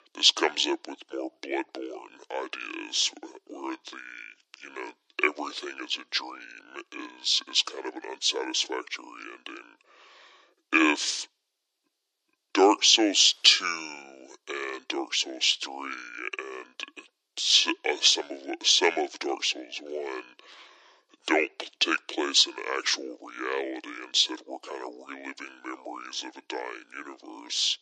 this comes up with more Bloodborne ideas, where the you know everything is a dream is is kind of an unsatisfactory ending. If Dark Souls two and Dark Souls three and some of some of Dark Souls one don't take place in actual reality and said we're kind of reliving memories of a dying universe,